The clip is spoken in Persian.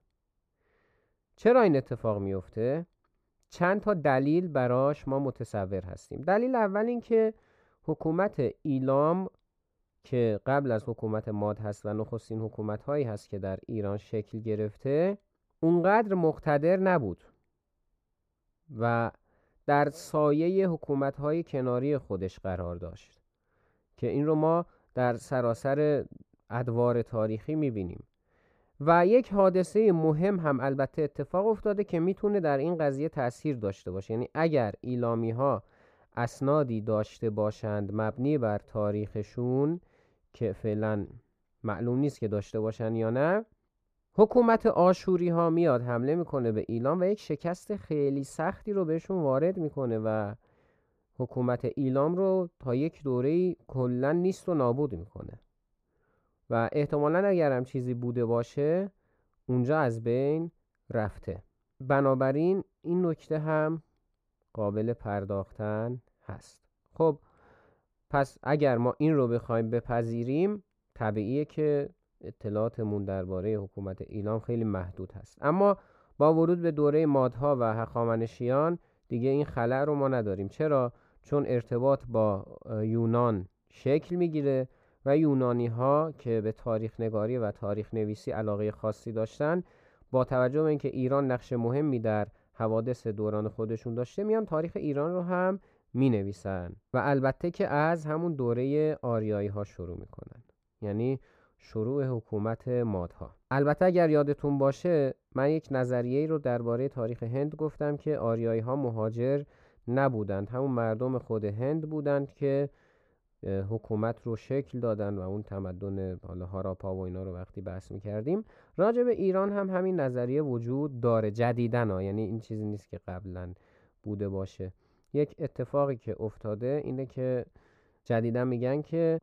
چرا این اتفاق میفته؟ چند تا دلیل براش ما متصور هستیم دلیل اول این که حکومت ایلام که قبل از حکومت ماد هست و نخستین حکومت هایی هست که در ایران شکل گرفته اونقدر مقتدر نبود و در سایه حکومت های کناری خودش قرار داشت که این رو ما در سراسر ادوار تاریخی میبینیم و یک حادثه مهم هم البته اتفاق افتاده که میتونه در این قضیه تاثیر داشته باشه یعنی اگر ایلامی ها اسنادی داشته باشند مبنی بر تاریخشون که فعلا معلوم نیست که داشته باشن یا نه حکومت آشوری ها میاد حمله میکنه به ایلام و یک شکست خیلی سختی رو بهشون وارد میکنه و حکومت ایلام رو تا یک دوره کلا نیست و نابود میکنه و احتمالا هم چیزی بوده باشه اونجا از بین رفته بنابراین این نکته هم قابل پرداختن هست خب پس اگر ما این رو بخوایم بپذیریم طبیعیه که اطلاعاتمون درباره حکومت ایلام خیلی محدود هست اما با ورود به دوره مادها و هخامنشیان دیگه این خلع رو ما نداریم چرا چون ارتباط با یونان شکل میگیره و یونانی ها که به تاریخ نگاری و تاریخ نویسی علاقه خاصی داشتن با توجه به اینکه ایران نقش مهمی در حوادث دوران خودشون داشته میان تاریخ ایران رو هم می نویسن و البته که از همون دوره آریایی ها شروع می کنن. یعنی شروع حکومت مادها البته اگر یادتون باشه من یک نظریه رو درباره تاریخ هند گفتم که آریایی ها مهاجر نبودند همون مردم خود هند بودند که حکومت رو شکل دادن و اون تمدن حالا هاراپا و اینا رو وقتی بحث میکردیم راجع به ایران هم همین نظریه وجود داره جدیدن ها یعنی این چیزی نیست که قبلا بوده باشه یک اتفاقی که افتاده اینه که جدیدا میگن